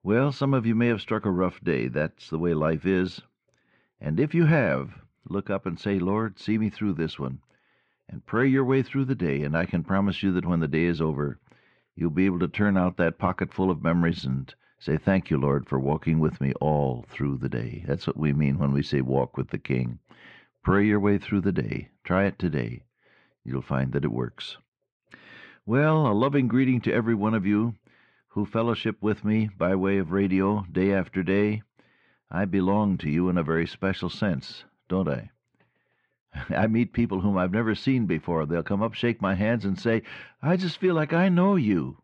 Well, some of you may have struck a rough day. That's the way life is. And if you have, Look up and say, Lord, see me through this one. And pray your way through the day, and I can promise you that when the day is over, you'll be able to turn out that pocket full of memories and say, Thank you, Lord, for walking with me all through the day. That's what we mean when we say walk with the King. Pray your way through the day. Try it today. You'll find that it works. Well, a loving greeting to every one of you who fellowship with me by way of radio day after day. I belong to you in a very special sense. Don't I? I meet people whom I've never seen before. They'll come up, shake my hands, and say, I just feel like I know you.